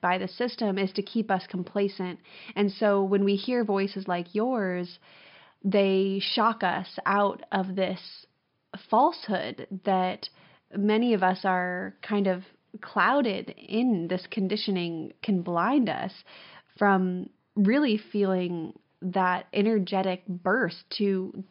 by the system is to keep us complacent. And so when we hear voices like yours, they shock us out of this. Falsehood that many of us are kind of clouded in this conditioning can blind us from really feeling that energetic burst to